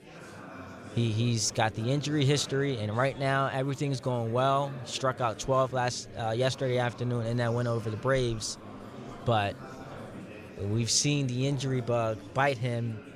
He He's got the injury history, and right now everything's going well. He struck out 12 last uh, yesterday afternoon and that went over the Braves. But we've seen the injury bug bite him